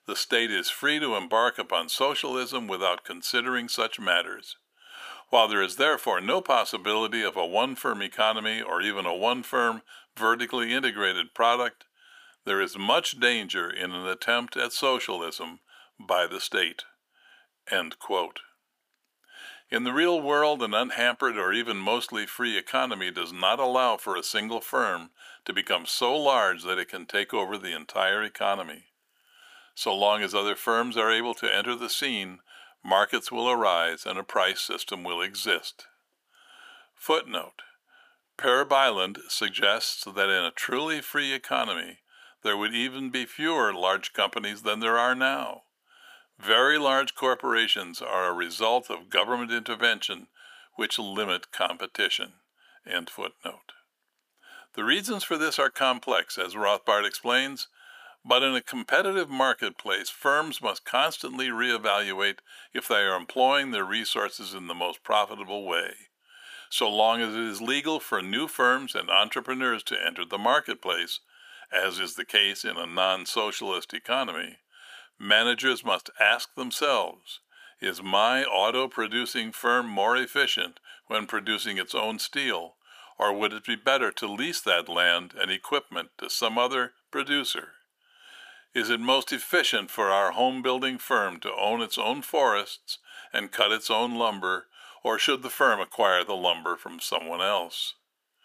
The State is free to embark upon socialism without considering such matters. While there is therefore no possibility of a one-firm economy or even a one-firm vertically integrated product, there is much danger in an attempt at socialism by the state." Quote. In the real world, an unhampered or even mostly free economy does not allow for a single firm to become so large that it can take over the entire economy. So long as other firms are able to enter the scene, markets will arise and a price system will exist. [Footnote: Parab Island suggests that in a truly free economy there would even be fewer large companies than there are now.] Very large corporations are a result of government intervention which limit competition. End footnote. The reasons for this are complex, as Rothbard explains. But in a competitive marketplace, firms must constantly reevaluate if they are employing their resources in the most profitable way. So long as it is legal for new firms and entrepreneurs to enter the marketplace, as is the case in a non socialist economy, Managers must ask themselves: Is my auto-producing firm more efficient when producing its own steel, or would it be better to lease that land and equipment to some other producer? Is it most efficient for our home-building firm to own its own forests and cut its own lumber, or should the firm acquire the lumber from someone else?